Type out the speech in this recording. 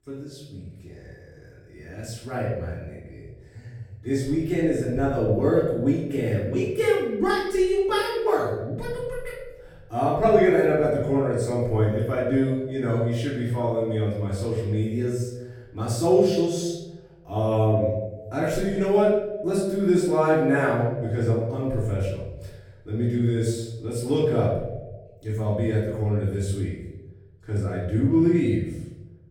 for this weekend. Yes, yeah, right, my nigga. This weekend is another work weekend. Weekend brought to you by work. Uh, I'm probably going to end up at the corner at some point. If I do, you know, you should be following me on my social medias, my socials. Um, actually, you know what? Let's do this live now because I'm unprofessional. Let me do this. Let's look up if I'll be at the corner this week because i do believe